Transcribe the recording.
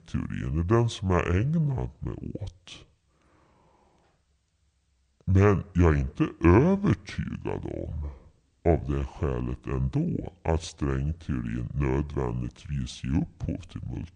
Det är den som jag har med åt. Men jag är inte övertygad om, av det skälet ändå, att strängteorin nödvändigtvis ger upphov till